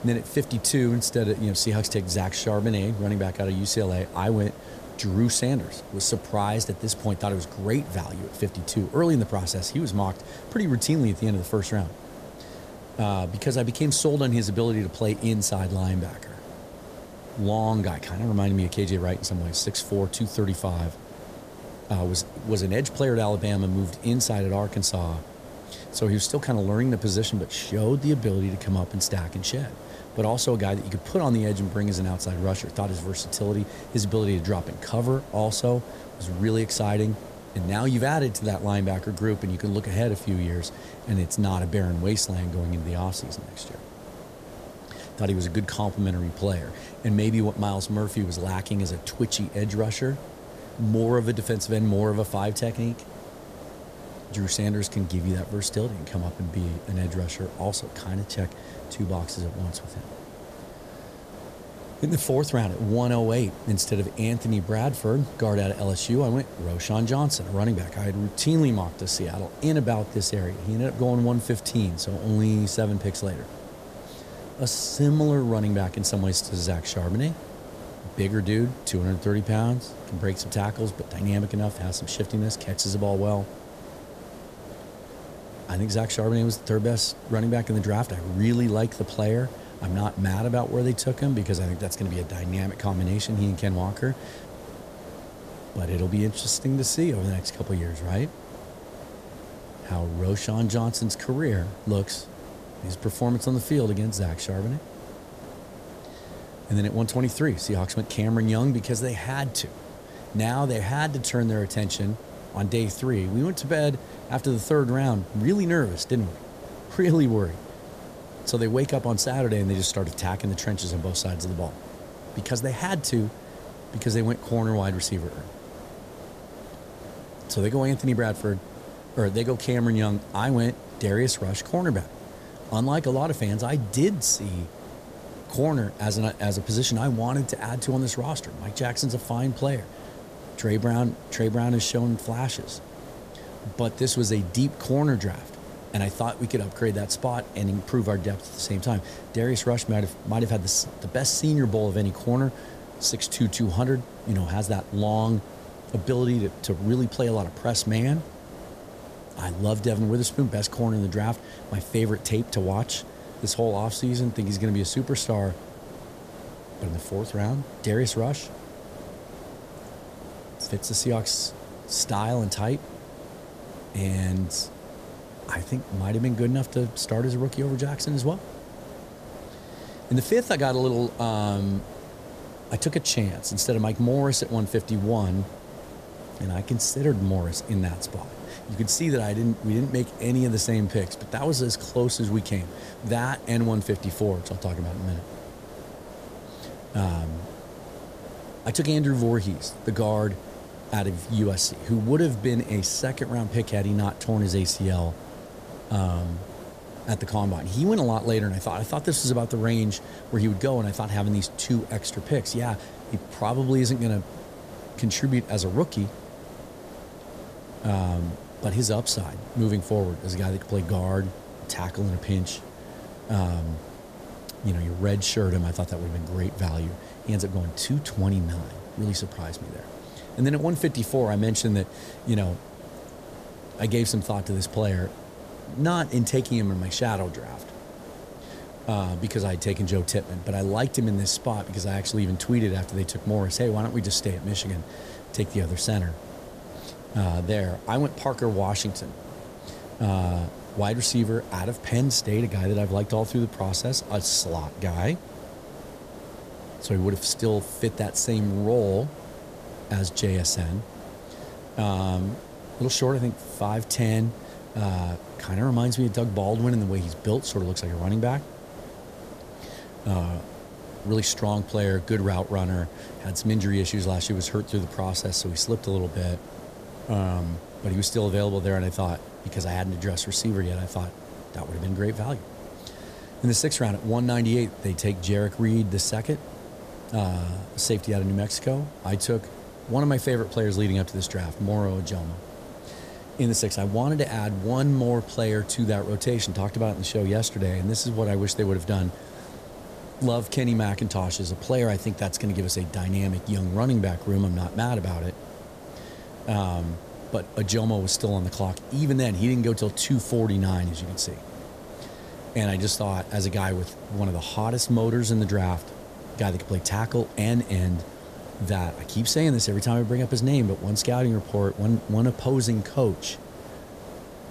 And then at 52, instead of, you know, Seahawks take Zach Charbonnet, running back out of UCLA, I went Drew Sanders. Was surprised at this point, thought it was great value at 52. Early in the process, he was mocked pretty routinely at the end of the first round uh, because I became sold on his ability to play inside linebacker long guy, kind of reminded me of KJ Wright in some ways, 6'4", 235, uh, was, was an edge player at Alabama, moved inside at Arkansas. So he was still kind of learning the position, but showed the ability to come up and stack and shed. But also a guy that you could put on the edge and bring as an outside rusher. Thought his versatility, his ability to drop and cover also was really exciting. And now you've added to that linebacker group and you can look ahead a few years and it's not a barren wasteland going into the offseason next year. Thought he was a good complimentary player. And maybe what Miles Murphy was lacking is a twitchy edge rusher, more of a defensive end, more of a five technique. Drew Sanders can give you that versatility and come up and be an edge rusher. Also, kind of check two boxes at once with him. In the fourth round at 108, instead of Anthony Bradford, guard out of LSU, I went Roshan Johnson, a running back. I had routinely mocked a Seattle in about this area. He ended up going 115, so only seven picks later a similar running back in some ways to zach charbonnet bigger dude 230 pounds can break some tackles but dynamic enough has some shiftiness catches the ball well i think zach charbonnet was the third best running back in the draft i really like the player i'm not mad about where they took him because i think that's going to be a dynamic combination he and ken walker but it'll be interesting to see over the next couple of years right how Roshan johnson's career looks his performance on the field against Zach Charbonnet. And then at 123, Seahawks went Cameron Young because they had to. Now they had to turn their attention on day three. We went to bed after the third round, really nervous, didn't we? Really worried. So they wake up on Saturday and they just start attacking the trenches on both sides of the ball because they had to, because they went corner wide receiver early. So they go Anthony Bradford or they go Cameron Young. I went Darius Rush, cornerback. Unlike a lot of fans, I did see corner as, an, as a position I wanted to add to on this roster. Mike Jackson's a fine player. Trey Brown Trey Brown has shown flashes. But this was a deep corner draft. And I thought we could upgrade that spot and improve our depth at the same time. Darius Rush might have, might have had the, the best senior bowl of any corner. 6'2", 200, you know, has that long ability to, to really play a lot of press man. I love Devin Witherspoon. Best corner in the draft. My favorite tape to watch this whole offseason. Think he's going to be a superstar. But in the fourth round, Darius Rush fits the Seahawks' style and type. And I think might have been good enough to start as a rookie over Jackson as well. In the fifth, I got a little, um, I took a chance. Instead of Mike Morris at 151. And I considered Morris in that spot. you can see that I didn't we didn't make any of the same picks, but that was as close as we came that n154 which I'll talk about in a minute. um I took Andrew Voorhees, the guard out of USC who would have been a second round pick had he not torn his ACL um at the combine he went a lot later and I thought I thought this was about the range where he would go and I thought having these two extra picks, yeah, he probably isn't gonna contribute as a rookie. Um, but his upside moving forward as a guy that can play guard, tackle in a pinch, um, you know, you red shirt him. I thought that would have been great value. He ends up going 229, really surprised me there. And then at 154, I mentioned that you know, I gave some thought to this player, not in taking him in my shadow draft uh, because I had taken Joe Tipman, but I liked him in this spot because I actually even tweeted after they took Morris, hey, why don't we just stay at Michigan, take the other center. Uh, there. I went Parker Washington. Uh, wide receiver out of Penn State, a guy that I've liked all through the process, a slot guy. So he would have still fit that same role as JSN. A um, little short, I think 5'10. Kind of reminds me of Doug Baldwin in the way he's built, sort of looks like a running back. Uh, really strong player, good route runner, had some injury issues last year, was hurt through the process, so he slipped a little bit. Um, But he was still available there. And I thought because I hadn't addressed receiver yet, I thought that would have been great value. In the sixth round at 198, they take Jarek Reed, the second, uh, a safety out of New Mexico. I took one of my favorite players leading up to this draft, Moro Jomo In the sixth, I wanted to add one more player to that rotation. Talked about it in the show yesterday. And this is what I wish they would have done. Love Kenny McIntosh as a player. I think that's going to give us a dynamic young running back room. I'm not mad about it um but Ajomo was still on the clock even then he didn't go till 249 as you can see. And I just thought as a guy with one of the hottest motors in the draft, guy that could play tackle and end that I keep saying this every time I bring up his name, but one scouting report one one opposing coach,